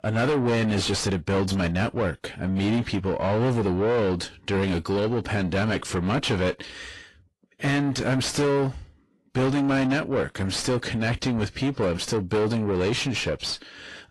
Another win is just that it builds my network. I'm meeting people all over the world during a global pandemic for much of it. And I'm still, Building my network. I'm still connecting with people. I'm still building relationships.